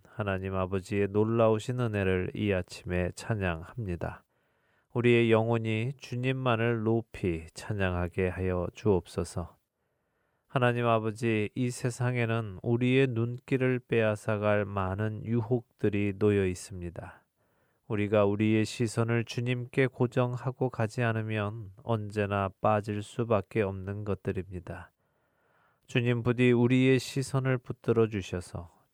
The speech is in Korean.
하나님 아버지의 놀라우신 은혜를 이 아침에 찬양합니다. 우리의 영혼이 주님만을 높이 찬양하게 하여 주옵소서. 하나님 아버지, 이 세상에는 우리의 눈길을 빼앗아갈 많은 유혹들이 놓여 있습니다. 우리가 우리의 시선을 주님께 고정하고 가지 않으면 언제나 빠질 수밖에 없는 것들입니다. 주님 부디 우리의 시선을 붙들어 주셔서